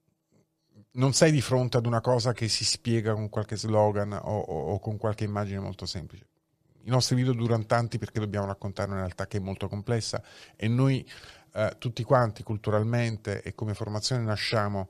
non sei di fronte ad una cosa che si spiega con qualche slogan o, o, o con qualche immagine molto semplice i nostri video durano tanti perché dobbiamo raccontare una realtà che è molto complessa e noi eh, tutti quanti culturalmente e come formazione nasciamo